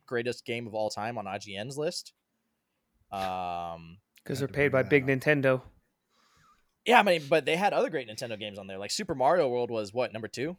greatest game of all time on IGN's list. Because um, yeah, they're paid by Big off. Nintendo. Yeah, I mean, but they had other great Nintendo games on there. Like, Super Mario World was, what, number two?